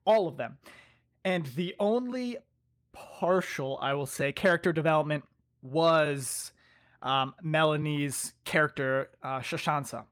all of them and the only partial i will say character development was um, Melanie's character, uh, Shoshansa.